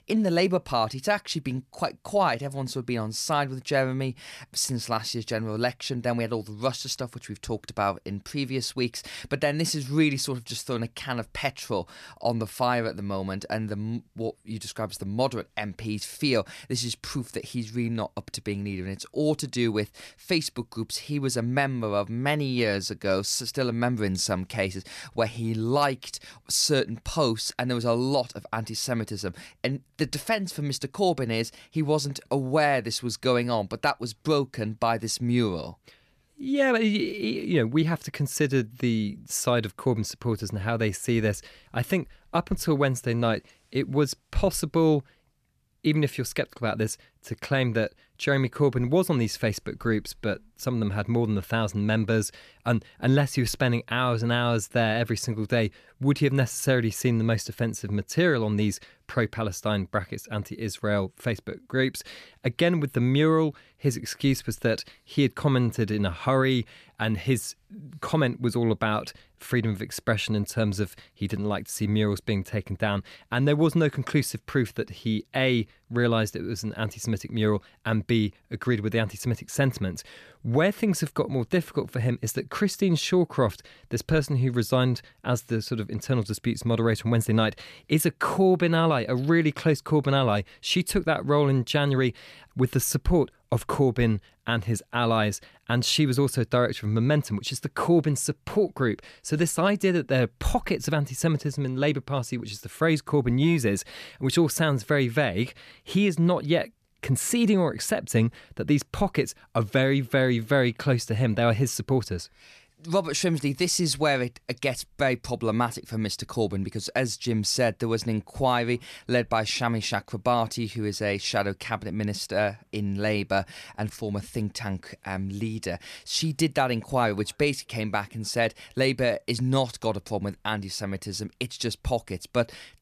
in the Labour Party, it's actually been quite quiet. Everyone's sort of been on side with Jeremy since last year's general election. Then we had all the Russia stuff, which we've talked about in previous weeks. But then this is really sort of just throwing a can of petrol on the fire at the moment. And the, what you describe as the moderate MPs feel this is proof that he's really not up to being leader. And it's all to do with Facebook groups he was a member of many years ago, so still a member in some cases, where he liked. Certain posts, and there was a lot of anti Semitism. And the defense for Mr. Corbyn is he wasn't aware this was going on, but that was broken by this mural. Yeah, you know, we have to consider the side of Corbyn supporters and how they see this. I think up until Wednesday night, it was possible, even if you're sceptical about this. To claim that Jeremy Corbyn was on these Facebook groups, but some of them had more than a thousand members. And unless he was spending hours and hours there every single day, would he have necessarily seen the most offensive material on these pro Palestine brackets, anti Israel Facebook groups? Again, with the mural, his excuse was that he had commented in a hurry and his comment was all about freedom of expression in terms of he didn't like to see murals being taken down. And there was no conclusive proof that he, A, realized it was an anti-Semitic mural and B, agreed with the anti-Semitic sentiment. Where things have got more difficult for him is that Christine Shawcroft, this person who resigned as the sort of internal disputes moderator on Wednesday night, is a Corbyn ally, a really close Corbyn ally. She took that role in January with the support of Corbyn and his allies. And she was also director of Momentum, which is the Corbyn support group. So this idea that there are pockets of anti-Semitism in Labour Party, which is the phrase Corbyn uses, which all sounds very vague, he is not yet. Conceding or accepting that these pockets are very, very, very close to him. They are his supporters. Robert Shrimsley, this is where it gets very problematic for Mr. Corbyn because, as Jim said, there was an inquiry led by Shami Shakrabati, who is a shadow cabinet minister in Labour and former think tank um, leader. She did that inquiry, which basically came back and said Labour has not got a problem with anti Semitism, it's just pockets. But